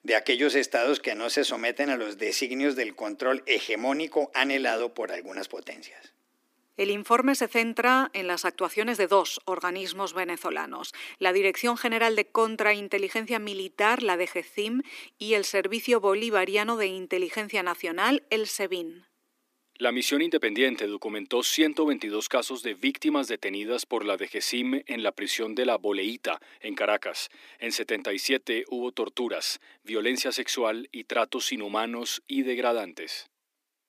de aquellos estados que no se someten a los designios del control hegemónico anhelado por algunas potencias. El informe se centra en las actuaciones de dos organismos venezolanos, la Dirección General de Contrainteligencia Militar, la DGCIM, y el Servicio Bolivariano de Inteligencia Nacional, el SEBIN. La Misión Independiente documentó 122 casos de víctimas detenidas por la DGCIM en la prisión de La Boleíta, en Caracas. En 77 hubo torturas, violencia sexual y tratos inhumanos y degradantes.